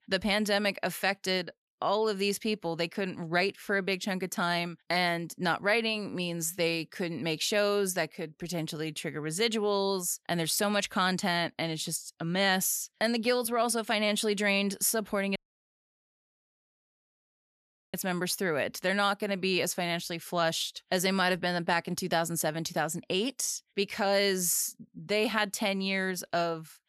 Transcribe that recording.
The pandemic affected all of these people, they couldn't write for a big chunk of time. And not writing means they couldn't make shows that could potentially trigger residuals. And there's so much content and it's just a mess. And the guilds were also financially drained supporting its members through it. They're not going to be as financially flushed as they might have been back in 2007, 2008, because they had 10 years of